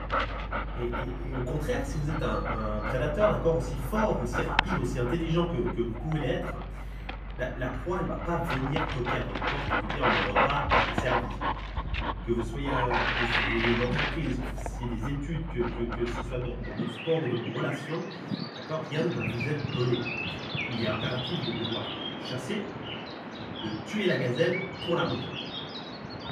Et, et, et au contraire, si vous êtes un, un prédateur, d'accord, aussi fort, aussi rapide, aussi intelligent que, que vous pouvez l'être, ben, la proie, elle ne va pas venir toquer à votre porte et vous dire le repas, il est servi. Que vous ayez un, une entreprise, que vous fassiez des études, que, que, que ce soit dans, dans votre sport ou dans vos relations, d'accord, rien ne va vous être donné. Il est impératif de devoir chasser, de tuer la gazelle pour la manger.